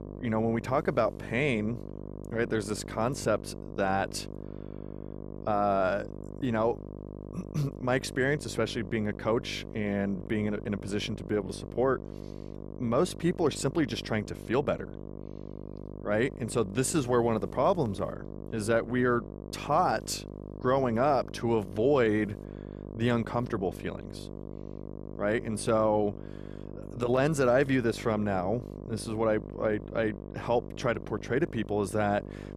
you know when we talk about pain right there's this concept that, uh, you know, my experience, especially being a coach and being in a, in a position to be able to support, most people are simply just trying to feel better. Right. And so this is where one of the problems are, is that we are taught growing up to avoid the uncomfortable feelings. Right. And so the lens that I view this from now, this is what I, I, I help try to portray to people is that